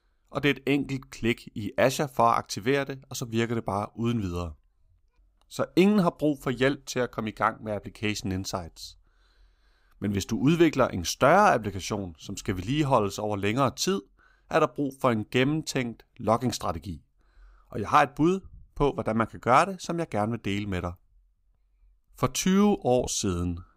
Og det er et enkelt klik i Azure for at aktivere det, og så virker det bare uden videre. Så ingen har brug for hjælp til at komme i gang med Application Insights. Men hvis du udvikler en større applikation, som skal vedligeholdes over længere tid, er der brug for en gennemtænkt logging strategi. Og jeg har et bud på, hvordan man kan gøre det, som jeg gerne vil dele med dig. For 20 år siden